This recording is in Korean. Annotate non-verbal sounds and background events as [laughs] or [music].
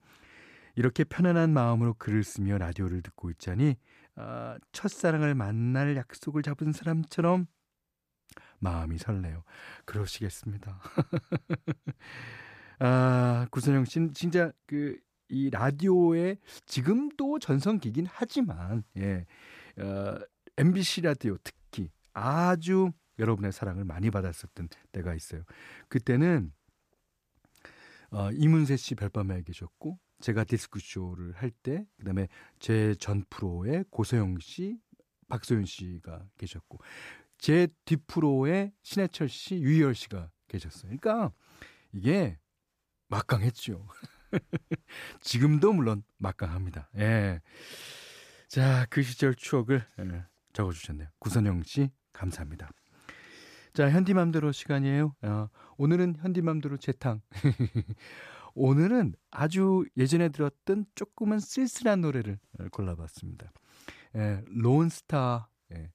이렇게 편안한 마음으로 글을 쓰며 라디오를 듣고 있자니, 어, 첫사랑을 만날 약속을 잡은 사람처럼 마음이 설레요. 그러시겠습니다. [laughs] 아, 구선영 씨는 진짜 그이 라디오에 지금도 전성기긴 하지만, 예, 어, MBC 라디오 특히 아주 여러분의 사랑을 많이 받았었던 때가 있어요. 그때는, 어, 이문세 씨 별밤에 계셨고, 제가 디스크쇼를 할 때, 그 다음에 제전 프로에 고소영 씨, 박소윤 씨가 계셨고, 제뒷 프로에 신해철 씨, 유희열 씨가 계셨어요. 그러니까, 이게 막강했죠. [laughs] 지금도 물론 막강합니다. 예. 자, 그 시절 추억을 적어주셨네요. 구선영 씨, 감사합니다. 자, 현디맘대로 시간이에요. 어, 오늘은 현디맘대로 재탕. [laughs] 오늘은 아주 예전에 들었던 조금은 쓸쓸한 노래를 골라봤습니다. 에, 론스타의